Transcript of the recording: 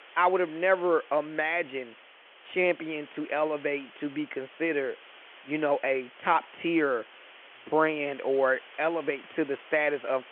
i would have never imagined champion to elevate to be considered you know a top tier brand or elevate to the status of